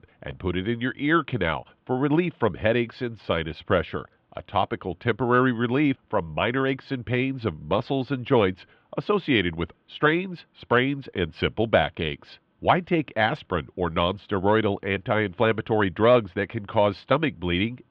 and put it in your ear canal for relief from headaches and sinus pressure, a topical temporary relief from minor aches and pains of muscles and joints associated with strains, sprains, and simple backaches. Why take aspirin or non steroidal anti inflammatory drugs that can cause stomach bleeding